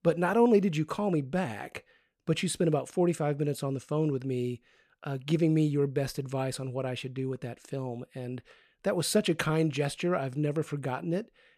but not only did you call me back, but you spent about 45 minutes on the phone with me. Uh, giving me your best advice on what I should do with that film, and that was such a kind gesture. I've never forgotten it,